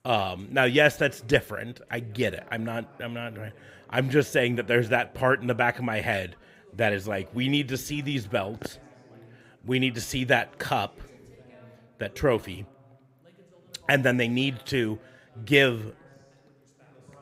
Um, now yes, that's different. I get it. I'm not. I'm not. I'm just saying that there's that part in the back of my head that is like, we need to see these belts, we need to see that cup, that trophy and then they need to give